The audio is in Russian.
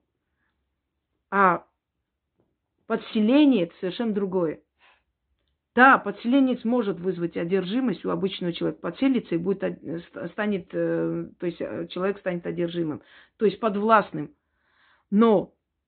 А подселение – это совершенно другое. Да, подселенец может вызвать одержимость, у обычного человека подселится, и будет, станет, то есть человек станет одержимым, то есть подвластным. Но